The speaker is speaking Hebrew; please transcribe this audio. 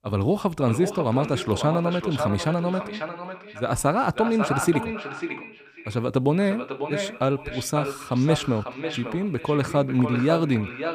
אבל רוחב טרנזיסטור אמרת שלושה ננומטרים, חמישה ננומטרים, זה עשרה אטומים של סיליקון. עכשיו אתה בונה, יש על פרוסה 500 צ'יפים בכל אחד מיליארדים.